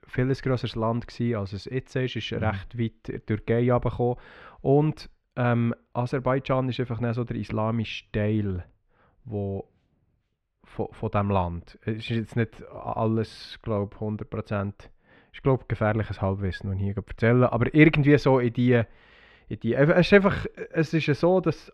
vieles größeres Land gsi als jetzt ist es ja. recht weit in die Türkei und ähm, Aserbaidschan ist einfach nur so der islamische Teil wo, von, von diesem Land. Es ist jetzt nicht alles, glaube ich, 100% es ist, glaube gefährliches Halbwissen, und ich hier erzählen aber irgendwie so in, die, in die, es, ist einfach, es ist so, dass